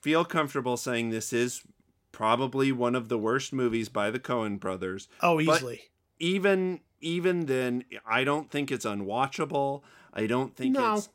feel comfortable saying this is probably one of the worst movies by the Coen brothers oh easily but even even then I don't think it's unwatchable I don't think no. it's